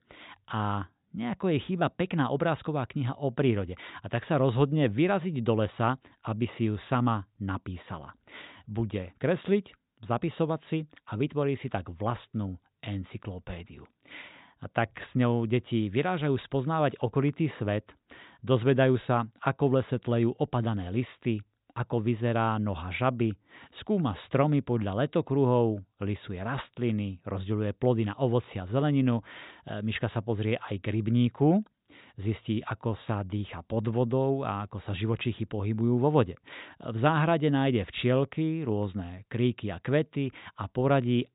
a... Nejako jej chýba pekná obrázková kniha o prírode a tak sa rozhodne vyraziť do lesa, aby si ju sama napísala. Bude kresliť, zapisovať si a vytvorí si tak vlastnú encyklopédiu. A tak s ňou deti vyrážajú spoznávať okolitý svet, dozvedajú sa, ako v lese tlejú opadané listy ako vyzerá noha žaby, skúma stromy podľa letokruhov, lisuje rastliny, rozdeľuje plody na ovoci a zeleninu, myška sa pozrie aj k rybníku, zistí, ako sa dýcha pod vodou a ako sa živočichy pohybujú vo vode. V záhrade nájde včielky, rôzne kríky a kvety a poradí,